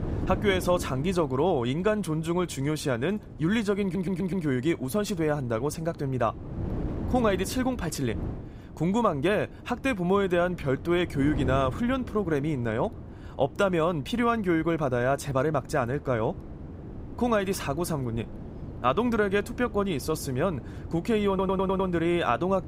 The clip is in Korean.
학교에서 장기적으로 인간 존중을 중요시하는 윤리적인 교육이 우선시 돼야 한다고 생각됩니다. 콩 아이디 7087님. 궁금한 게 학대 부모에 대한 별도의 교육이나 훈련 프로그램이 있나요? 없다면 필요한 교육을 받아야 재발을 막지 않을까요? 콩 아이디 4939님. 아동들에게 투표권이 있었으면 국회의원들이